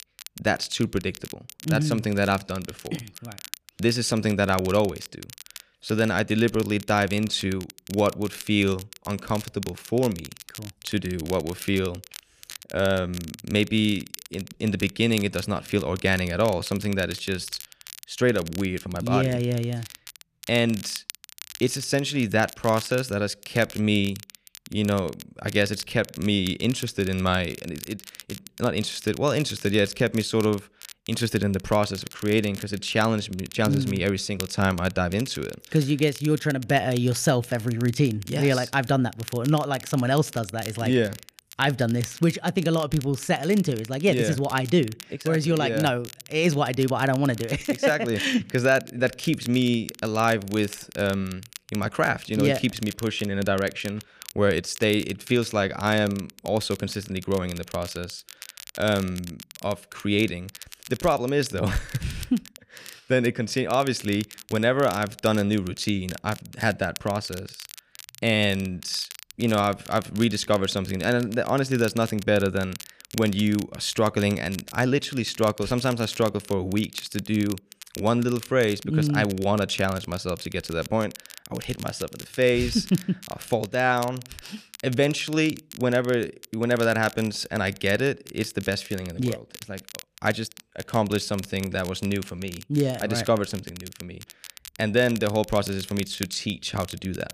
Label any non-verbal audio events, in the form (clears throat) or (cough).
that's too predictable. Mm-hmm. That's something that I've done before. (clears throat) right. This is something that I would always do. So then I deliberately dive into what would feel uncomfortable for me. Cool. to do what we feel um maybe in in the beginning it does not feel organic at all something that is just straight up weird for my body yeah yeah yeah and it's essentially that process that has kept me you know i guess it's kept me interested in my and it, it it not interested well interested yeah it's kept me sort of Interested in the process of creating because it challenged me, challenges challenges mm. me every single time I dive into it. Because you guess you're trying to better yourself every routine. Yeah, so like I've done that before, not like someone else does that. It's like yeah. I've done this, which I think a lot of people settle into. It's like yeah, yeah. this is what I do. Exactly. Whereas you're like yeah. no, it is what I do, but I don't want to do it. (laughs) exactly, because that that keeps me alive with um, in my craft. You know, yeah. it keeps me pushing in a direction where it stay. It feels like I am also consistently growing in the process um, of creating. The problem is, though. (laughs) then it can obviously. Whenever I've done a new routine, I've had that process, and you know, I've, I've rediscovered something. And honestly, there's nothing better than when you are struggling. And I literally struggle. Sometimes I struggle for a week just to do one little phrase because mm. I want to challenge myself to get to that point. I would hit myself in the face. (laughs) I fall down. Eventually, whenever whenever that happens and I get it, it's the best feeling in the yeah. world. It's like. I just accomplished something that was new for me. Yeah, I right. discovered something new for me, and then the whole process is for me to teach how to do that.